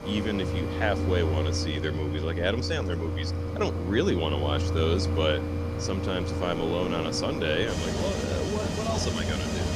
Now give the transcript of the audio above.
even if you halfway want to see their movies like adam sandler movies i don't really want to watch those but sometimes if i'm alone on a sunday i'm like well uh, what, what else am i going to do